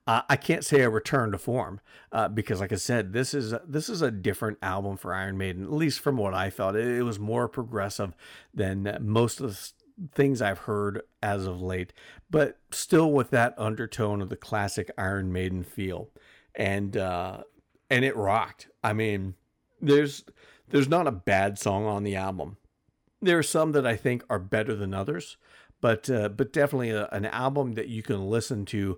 I can't say a return to form, uh, because, like I said, this is this is a different album for Iron Maiden. At least from what I felt, it, it was more progressive than most of the. St- Things I've heard as of late, but still with that undertone of the classic Iron Maiden feel, and uh, and it rocked. I mean, there's there's not a bad song on the album. There are some that I think are better than others, but uh, but definitely a, an album that you can listen to